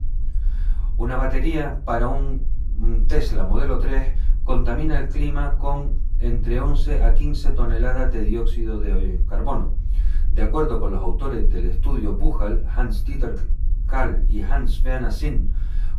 Una batería para un Tesla Modelo 3 contamina el clima con. ...entre 11 a 15 toneladas de dióxido de carbono. De acuerdo con los autores del estudio Buchal, Hans Dieter Kahl y Hans Werner Sinn...